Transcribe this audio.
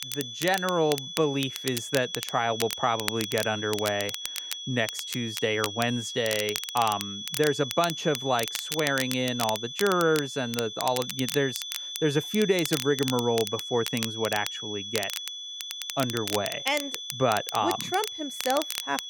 the general belief is that the trial will probably get underway next Tuesday or Wednesday. Um, there's a bunch of like swearing in all the jurors, and the all of, you know, there's there's a few days of rigmarole before things would actually get underway. And but um, would Trump himself have